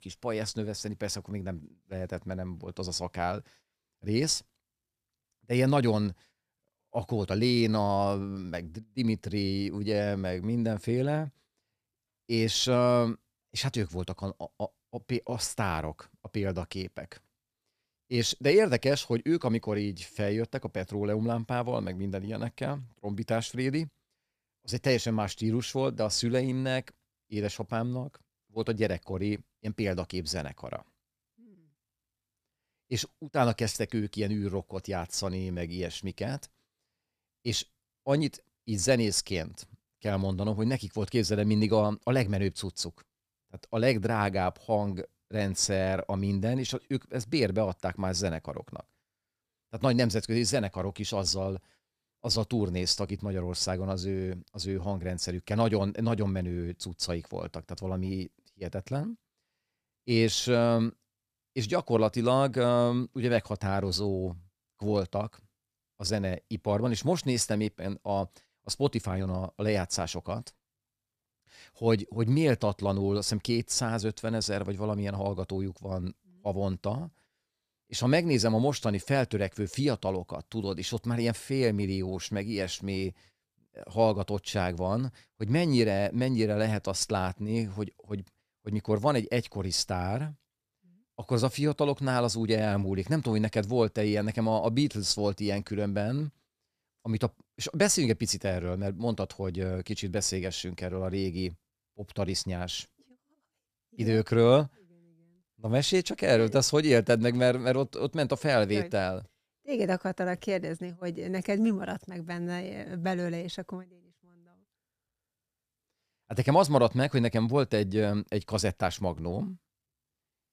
kis pajesz növeszteni, persze akkor még nem lehetett, mert nem volt az a szakál rész. De ilyen nagyon, akkor a Léna, meg Dimitri, ugye, meg mindenféle, és, és hát ők voltak a, a, a, a, a sztárok, a példaképek. És, de érdekes, hogy ők, amikor így feljöttek a petróleumlámpával, meg minden ilyenekkel, trombitás frédi, az egy teljesen más stílus volt, de a szüleimnek, édesapámnak volt a gyerekkori ilyen példakép zenekara. Hmm. És utána kezdtek ők ilyen űrrokot játszani, meg ilyesmiket. És annyit így zenészként kell mondanom, hogy nekik volt képzelem mindig a, a legmerőbb legmenőbb cuccuk. Tehát a legdrágább hang, rendszer, a minden, és ők ezt bérbeadták adták már zenekaroknak. Tehát nagy nemzetközi zenekarok is azzal az a Magyarországon az ő, az ő hangrendszerükkel nagyon, nagyon, menő cuccaik voltak, tehát valami hihetetlen. És, és gyakorlatilag ugye meghatározó voltak a zeneiparban, és most néztem éppen a, a Spotify-on a, a lejátszásokat, hogy, hogy méltatlanul, azt hiszem, 250 ezer vagy valamilyen hallgatójuk van havonta. És ha megnézem a mostani feltörekvő fiatalokat, tudod, és ott már ilyen félmilliós, meg ilyesmi hallgatottság van, hogy mennyire, mennyire lehet azt látni, hogy, hogy, hogy, hogy mikor van egy egykori sztár, akkor az a fiataloknál az úgy elmúlik. Nem tudom, hogy neked volt-e ilyen, nekem a, a Beatles volt ilyen különben amit a, és beszéljünk egy picit erről, mert mondtad, hogy kicsit beszélgessünk erről a régi optarisznyás időkről. Na mesélj csak erről, tesz, hogy érted meg, mert, mert, ott, ment a felvétel. Téged akartalak kérdezni, hogy neked mi maradt meg benne belőle, és akkor majd én is mondom. Hát nekem az maradt meg, hogy nekem volt egy, egy kazettás magnóm,